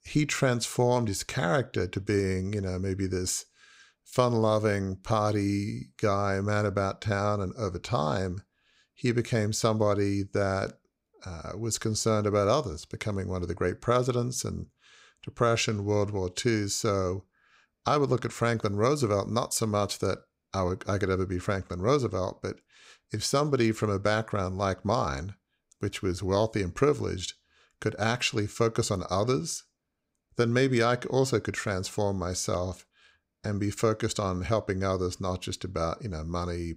He transformed his character to being, you know, maybe this. Fun loving party guy, man about town. And over time, he became somebody that uh, was concerned about others, becoming one of the great presidents and depression, World War II. So I would look at Franklin Roosevelt, not so much that I, would, I could ever be Franklin Roosevelt, but if somebody from a background like mine, which was wealthy and privileged, could actually focus on others, then maybe I also could transform myself. And be focused on helping others, not just about you know money,